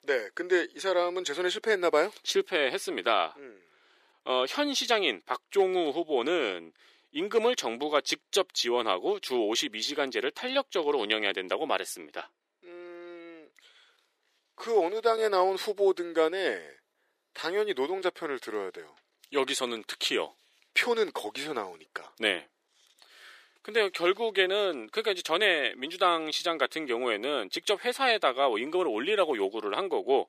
네, 근데 이 사람은 재선에 실패했나봐요? 실패했습니다. 음. 어, 현 시장인 박종우 후보는 임금을 정부가 직접 지원하고 주 52시간제를 탄력적으로 운영해야 된다고 말했습니다. 음, 그 어느 당에 나온 후보든 간에 당연히 노동자 편을 들어야 돼요. 여기서는 특히요. 표는 거기서 나오니까. 네. 근데 결국에는, 그니까 러 이제 전에 민주당 시장 같은 경우에는 직접 회사에다가 임금을 올리라고 요구를 한 거고,